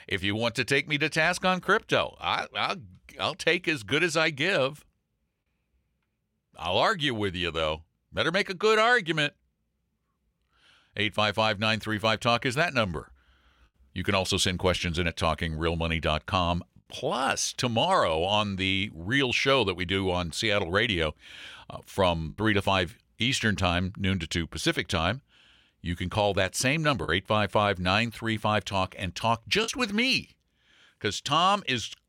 if you want to take me to task on crypto I, I'll, I'll take as good as i give i'll argue with you though better make a good argument 855-935-talk is that number you can also send questions in at talkingrealmoney.com plus tomorrow on the real show that we do on Seattle radio uh, from 3 to 5 eastern time noon to 2 pacific time you can call that same number 855935 talk and talk just with me cuz tom is